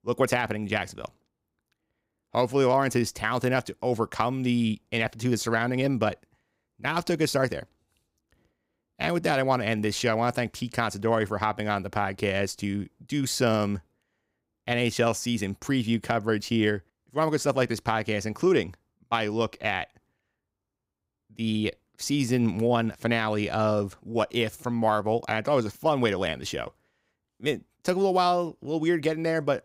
Look what's happening in Jacksonville. Hopefully Lawrence is talented enough to overcome the ineptitude that's surrounding him, but now it's took a good start there. And with that, I want to end this show. I want to thank Pete Considori for hopping on the podcast to do some NHL season preview coverage here. If you want more good stuff like this podcast, including my look at the season one finale of What If from Marvel, and I thought it was a fun way to land the show. It took a little while, a little weird getting there, but